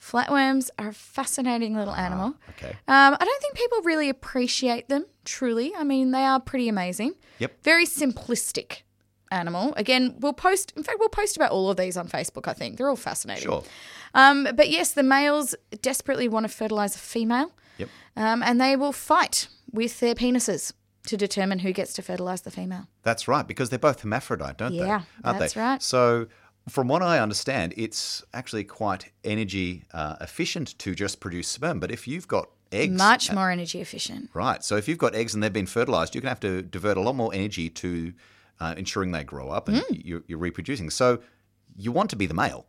Flatworms are a fascinating little uh-huh. animal. Okay. Um, I don't think people really appreciate them. Truly, I mean, they are pretty amazing. Yep. Very simplistic. Animal again, we'll post in fact, we'll post about all of these on Facebook. I think they're all fascinating, sure. um, but yes, the males desperately want to fertilize a female, yep. Um, and they will fight with their penises to determine who gets to fertilize the female. That's right, because they're both hermaphrodite, don't yeah, they? Yeah, that's they? right. So, from what I understand, it's actually quite energy uh, efficient to just produce sperm. But if you've got eggs, much that- more energy efficient, right? So, if you've got eggs and they've been fertilized, you're gonna to have to divert a lot more energy to. Uh, ensuring they grow up and mm. y- you're reproducing. So, you want to be the male.